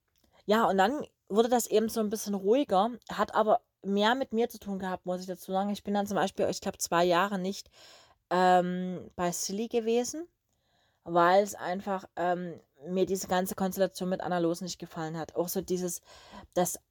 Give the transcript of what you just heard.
ja, und dann wurde das eben so ein bisschen ruhiger, hat aber mehr mit mir zu tun gehabt, muss ich dazu sagen. Ich bin dann zum Beispiel, ich glaube, zwei Jahre nicht ähm, bei Silly gewesen, weil es einfach ähm, mir diese ganze Konstellation mit Anna Los nicht gefallen hat. Auch so dieses, das